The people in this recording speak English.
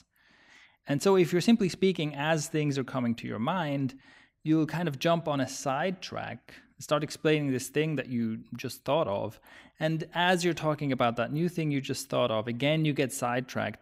And so if you're simply speaking as things are coming to your mind, You'll kind of jump on a sidetrack, start explaining this thing that you just thought of. And as you're talking about that new thing you just thought of, again, you get sidetracked